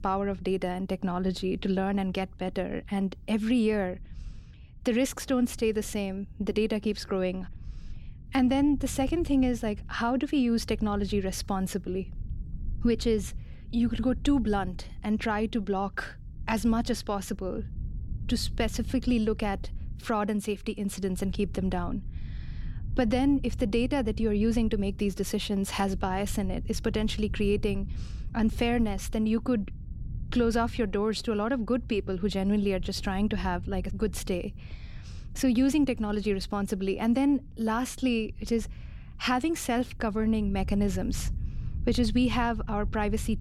power of data and technology to learn and get better? And every year the risks don't stay the same, the data keeps growing. And then the second thing is like how do we use technology responsibly? Which is you could go too blunt and try to block as much as possible to specifically look at fraud and safety incidents and keep them down. But then if the data that you are using to make these decisions has bias in it, is potentially creating unfairness, then you could close off your doors to a lot of good people who genuinely are just trying to have like a good stay so using technology responsibly and then lastly it is having self-governing mechanisms which is we have our privacy